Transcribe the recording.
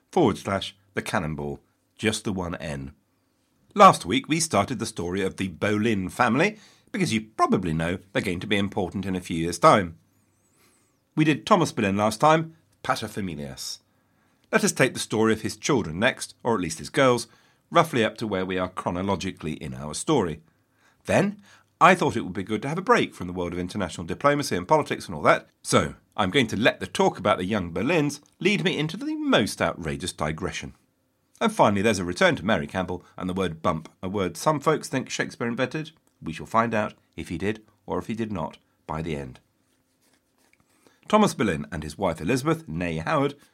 forward slash the Cannonball. Just the one N. Last week we started the story of the Bolin family, because you probably know they're going to be important in a few years' time. We did Thomas Boleyn last time, paterfamilias let us take the story of his children next or at least his girls roughly up to where we are chronologically in our story then i thought it would be good to have a break from the world of international diplomacy and politics and all that so i'm going to let the talk about the young berlins lead me into the most outrageous digression and finally there's a return to mary campbell and the word bump a word some folks think shakespeare invented we shall find out if he did or if he did not by the end. Thomas Boleyn and his wife Elizabeth, Nay Howard,